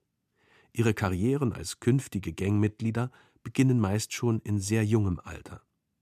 ihre karrieren als künftige gangmitglieder beginnen meist schon in sehr jungem alter